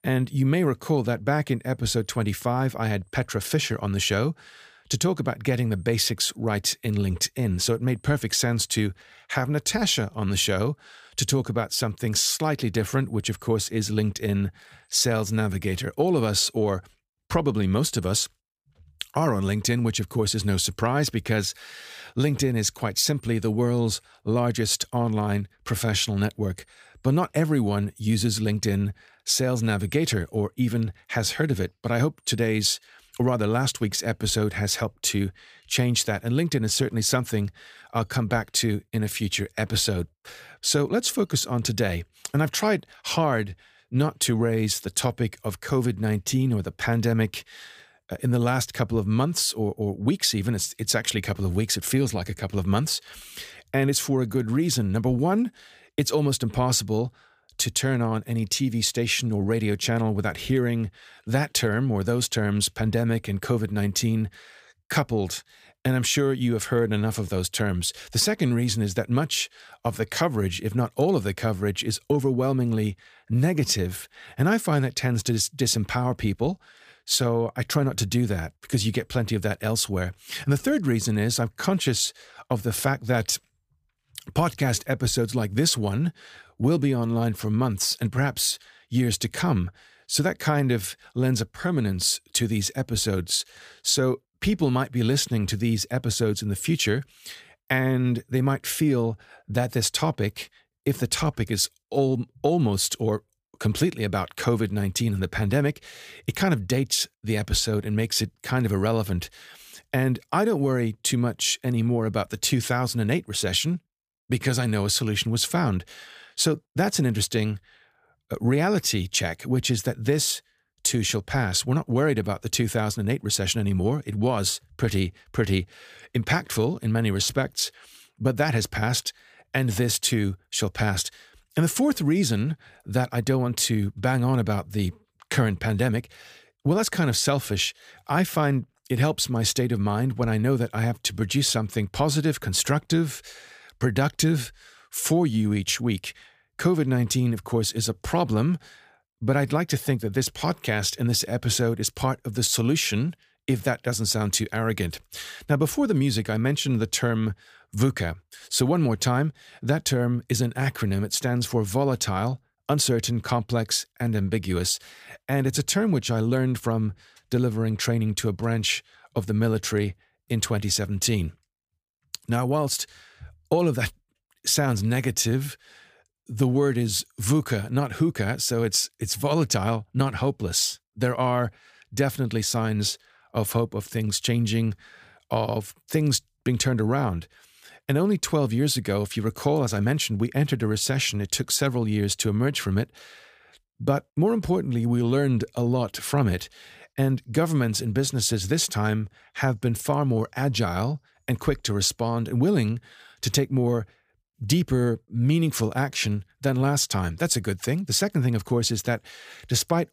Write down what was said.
And you may recall that back in episode 25, I had Petra Fisher on the show. To talk about getting the basics right in LinkedIn. So it made perfect sense to have Natasha on the show to talk about something slightly different, which of course is LinkedIn Sales Navigator. All of us, or probably most of us, are on LinkedIn, which of course is no surprise because LinkedIn is quite simply the world's largest online professional network. But not everyone uses LinkedIn Sales Navigator or even has heard of it. But I hope today's or rather, last week's episode has helped to change that. And LinkedIn is certainly something I'll come back to in a future episode. So let's focus on today. And I've tried hard not to raise the topic of COVID 19 or the pandemic in the last couple of months or, or weeks, even. It's, it's actually a couple of weeks, it feels like a couple of months. And it's for a good reason. Number one, it's almost impossible to turn on any TV station or radio channel without hearing that term or those terms pandemic and covid-19 coupled and i'm sure you have heard enough of those terms the second reason is that much of the coverage if not all of the coverage is overwhelmingly negative and i find that tends to dis- disempower people so i try not to do that because you get plenty of that elsewhere and the third reason is i'm conscious of the fact that Podcast episodes like this one will be online for months and perhaps years to come. So that kind of lends a permanence to these episodes. So people might be listening to these episodes in the future and they might feel that this topic, if the topic is almost or completely about COVID 19 and the pandemic, it kind of dates the episode and makes it kind of irrelevant. And I don't worry too much anymore about the 2008 recession. Because I know a solution was found. So that's an interesting reality check, which is that this too shall pass. We're not worried about the 2008 recession anymore. It was pretty, pretty impactful in many respects, but that has passed and this too shall pass. And the fourth reason that I don't want to bang on about the current pandemic, well, that's kind of selfish. I find it helps my state of mind when I know that I have to produce something positive, constructive. Productive for you each week. COVID 19, of course, is a problem, but I'd like to think that this podcast and this episode is part of the solution, if that doesn't sound too arrogant. Now, before the music, I mentioned the term VUCA. So, one more time, that term is an acronym. It stands for volatile, uncertain, complex, and ambiguous. And it's a term which I learned from delivering training to a branch of the military in 2017. Now, whilst all of that sounds negative. The word is Vuka, not Huka, so it's it's volatile, not hopeless. There are definitely signs of hope of things changing, of things being turned around. And only 12 years ago, if you recall as I mentioned, we entered a recession. It took several years to emerge from it. But more importantly, we learned a lot from it, and governments and businesses this time have been far more agile, and quick to respond and willing to take more deeper meaningful action than last time. that's a good thing. the second thing, of course, is that despite